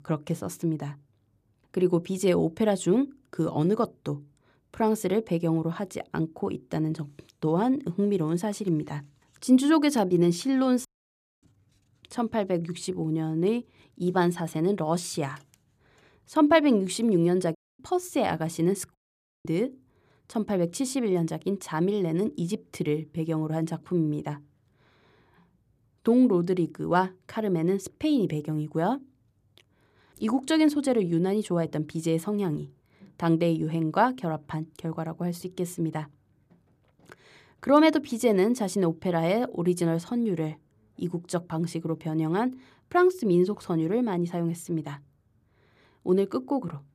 그렇게 썼습니다. 그리고 비제의 오페라 중그 어느 것도 프랑스를 배경으로 하지 않고 있다는 점 또한 흥미로운 사실입니다. 진주족의 자비는 실론섬. 1865년의 이반사세는 러시아. 1866년작인 퍼스의 아가씨는 스코틀랜드. 1871년작인 자밀레는 이집트를 배경으로 한 작품입니다. 동 로드리그와 카르멘은 스페인이 배경이고요. 이국적인 소재를 유난히 좋아했던 비제의 성향이. 당대의 유행과 결합한 결과라고 할수 있겠습니다. 그럼에도 비제는 자신의 오페라의 오리지널 선율을 이국적 방식으로 변형한 프랑스 민속 선율을 많이 사용했습니다. 오늘 끝 곡으로